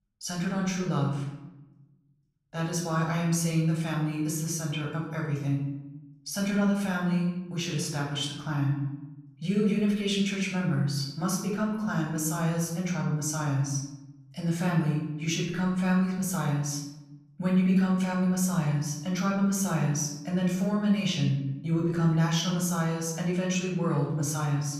centered on true love. That is why I am saying the family is the center of everything. Centered on the family, we should establish the clan. You, Unification Church members, must become clan messiahs and tribal messiahs. In the family, you should become family messiahs. When you become family messiahs and tribal messiahs, and then form a nation, you will become national messiahs and eventually world messiahs.